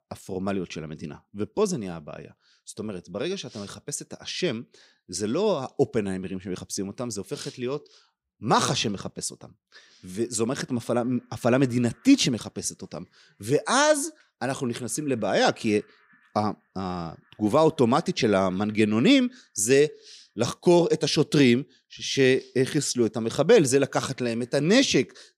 הפורמליות של המדינה. ופה זה נהיה הבעיה. זאת אומרת, ברגע שאתה מחפש את האשם, זה לא ה'אופן האמירים שמחפשים אותם, זה הופכת להיות מח"ש שמחפש אותם. וזו מערכת מפעלה, הפעלה מדינתית שמחפשת אותם. ואז אנחנו נכנסים לבעיה, כי... התגובה האוטומטית של המנגנונים זה לחקור את השוטרים שחיסלו את המחבל, זה לקחת להם את הנשק,